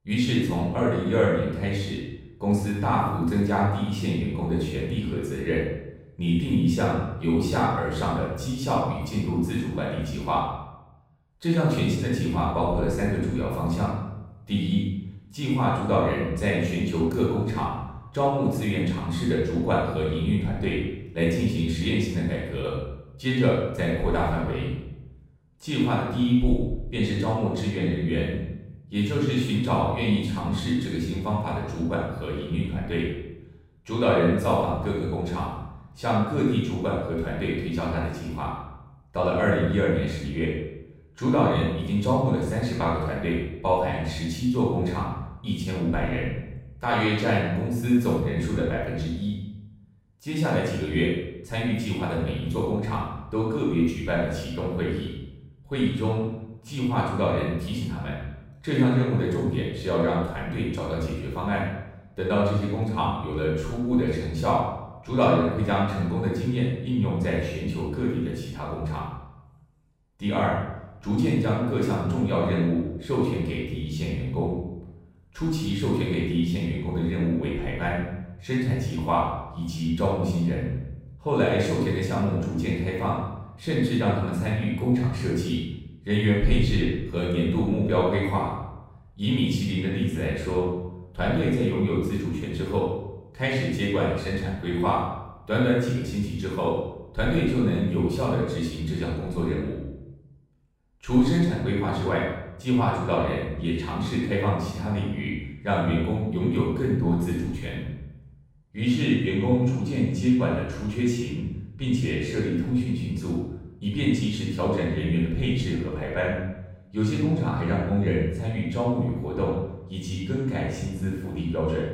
于是，从二零一二年开始，公司大幅增加第一线员工的权利和责任。拟定一项由下而上的绩效与进度自主管理计划。这项全新的计划包括了三个主要方向：第一，计划主导人在全球各工厂招募自愿尝试的主管和营运团队来进行实验性的改革，接着再扩大范围。计划的第一步便是招募志愿人员，也就是寻找愿意尝试这个新方法的主管和营运团队。主导人造访各个工厂。向各地主管和团队推销他的计划。到了二零一二年十月，主导人已经招募了三十八个团队，包含十七座工厂，一千五百人，大约占公司总人数的百分之一。接下来几个月，参与计划的每一座工厂都个别举办了启动会议。会议中，计划主导人提醒他们，这项任务的重点是要让团队找到解决方案。等到这些工厂有了初步的成效。主导人会将成功的经验应用在全球各地的其他工厂。第二，逐渐将各项重要任务授权给第一线员工。初期授权给第一线员工的任务为排班、生产计划以及招募新人。后来授权的项目逐渐开放，甚至让他们参与工厂设计、人员配置和年度目标规划。以米其林的例子来说，团队在拥有自主权之后。开始接管生产规划，短短几个星期之后，团队就能有效地执行这项工作任务。除生产规划之外，计划主导人也尝试开放其他领域，让员工拥有更多自主权。于是，员工逐渐接管了出缺勤，并且设立通讯群组，以便及时调整人员的配置和排班。有些工厂还让工人参与招募与活动，以及更改薪资福利标准